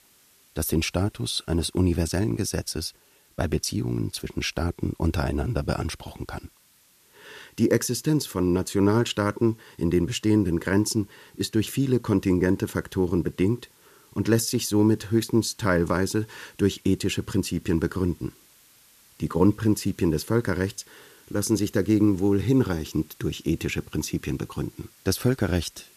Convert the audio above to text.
das den Status eines universellen Gesetzes bei Beziehungen zwischen Staaten untereinander beanspruchen kann. Die Existenz von Nationalstaaten in den bestehenden Grenzen ist durch viele kontingente Faktoren bedingt, und lässt sich somit höchstens teilweise durch ethische Prinzipien begründen. Die Grundprinzipien des Völkerrechts lassen sich dagegen wohl hinreichend durch ethische Prinzipien begründen. Das Völkerrecht